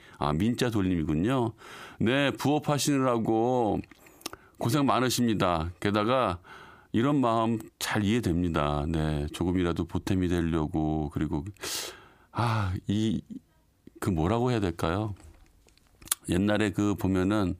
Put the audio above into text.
아 민자 돌림이군요. 네, 부업하시느라고 고생 많으십니다. 게다가 이런 마음 잘 이해됩니다. 네, 조금이라도 보탬이 되려고. 그리고, 아, 이, 그 뭐라고 해야 될까요? 옛날에 그 보면은